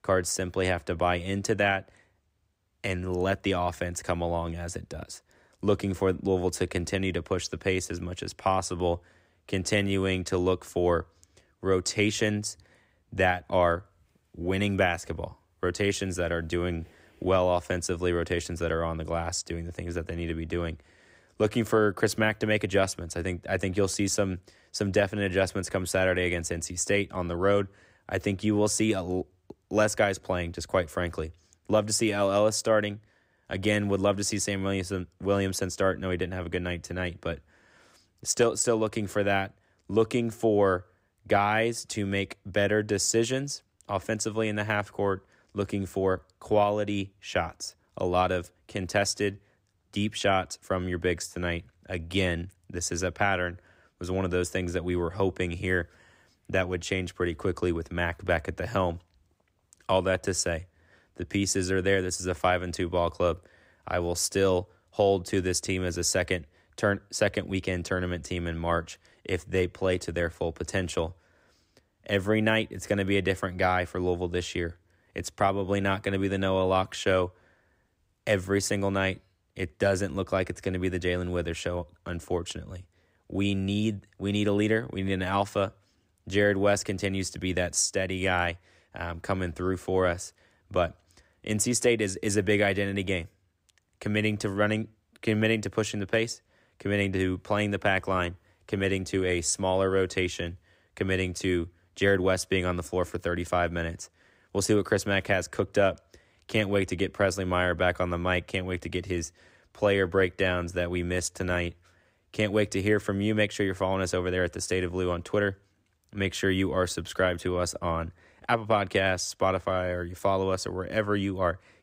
Cards simply have to buy into that and let the offense come along as it does. Looking for Louisville to continue to push the pace as much as possible. Continuing to look for rotations that are winning basketball, rotations that are doing well offensively, rotations that are on the glass doing the things that they need to be doing. Looking for Chris Mack to make adjustments. I think I think you'll see some some definite adjustments come Saturday against NC State on the road. I think you will see a l- less guys playing. Just quite frankly, love to see L. Ellis starting again. Would love to see Sam Williamson Williamson start. No, he didn't have a good night tonight, but still still looking for that looking for guys to make better decisions offensively in the half court looking for quality shots a lot of contested deep shots from your bigs tonight again this is a pattern it was one of those things that we were hoping here that would change pretty quickly with Mac back at the helm all that to say the pieces are there this is a 5 and 2 ball club i will still hold to this team as a second second weekend tournament team in March if they play to their full potential. Every night it's going to be a different guy for Louisville this year. It's probably not going to be the Noah Locke show every single night. It doesn't look like it's going to be the Jalen Withers show, unfortunately. We need we need a leader. We need an alpha. Jared West continues to be that steady guy um, coming through for us. But NC State is is a big identity game. Committing to running, committing to pushing the pace. Committing to playing the pack line, committing to a smaller rotation, committing to Jared West being on the floor for 35 minutes. We'll see what Chris Mack has cooked up. Can't wait to get Presley Meyer back on the mic. Can't wait to get his player breakdowns that we missed tonight. Can't wait to hear from you. Make sure you're following us over there at the State of Lou on Twitter. Make sure you are subscribed to us on Apple Podcasts, Spotify, or you follow us or wherever you are